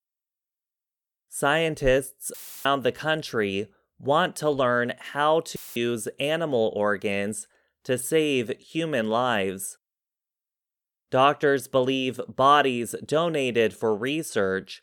Scientists around the country want to learn how to use animal organs to save human lives. Doctors believe bodies donated for research